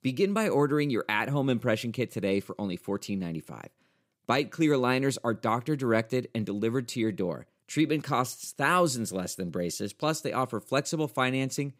begin by ordering your at-home impression kit today for only $14.95 bite clear aligners are doctor directed and delivered to your door treatment costs thousands less than braces plus they offer flexible financing